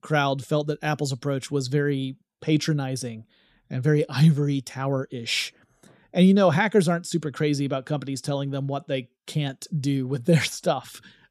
crowd felt that Apple's approach was very patronizing and very ivory tower ish. And you know, hackers aren't super crazy about companies telling them what they can't do with their stuff.